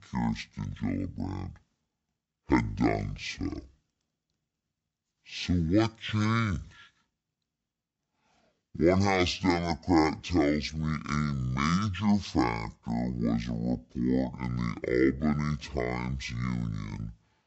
Kirsten Gillibrand, had done so. So what changed? One House Democrat tells me a major factor was a report in the Albany Times Union